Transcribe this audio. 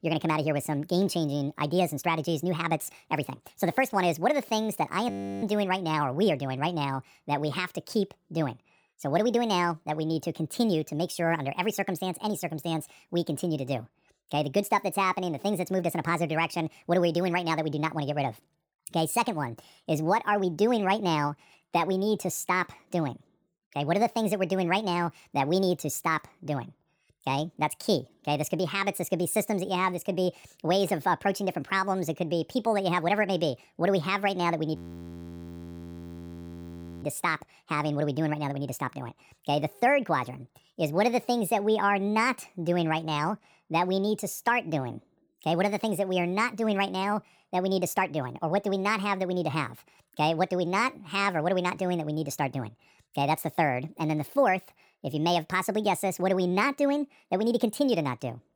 you're going to come out of here with some game changing ideas and strategies, new habits, everything. So the first one is What are the things that I am doing right now, or we are doing right now, that we have to keep doing? So, what are we doing now that we need to continue to make sure, under every circumstance, any circumstance, we continue to do? Okay, the good stuff that's happening, the things that's moved us in a positive direction, what are we doing right now that we do not want to get rid of? Okay, second one is what are we doing right now that we need to stop doing? Okay, what are the things that we're doing right now that we need to stop doing? Okay, that's key. Okay, this could be habits. This could be systems that you have. This could be ways of approaching different problems. It could be people that you have, whatever it may be. What do we have right now that we need to stop having? What are we doing right now that we need to stop doing? Okay, the third quadrant is what are the things that we are not doing right now that we need to start doing? Okay, what are the things that we are not doing right now? That we need to start doing, or what do we not have that we need to have? Okay, what do we not have, or what are we not doing that we need to start doing? Okay, that's the third. And then the fourth, if you may have possibly guessed this, what are we not doing that we need to continue to not do?